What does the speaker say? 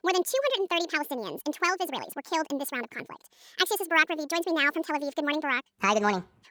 More than 230 Palestinians and 12 Israelis were killed in this round of conflict. Axios's Barak Ravid joins me now from Tel Aviv. Good morning, Barak. Hi. Good morning.